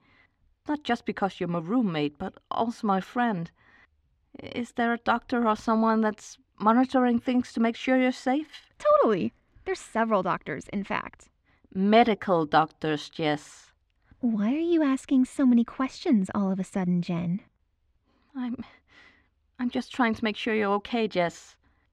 not just because you're my roommate but also my friend is there a doctor or someone that's monitoring things to make sure you're safe. totally there's several doctors in fact medical doctors jess why are you asking so many questions all of a sudden jen i'm i'm just trying to make sure you're okay jess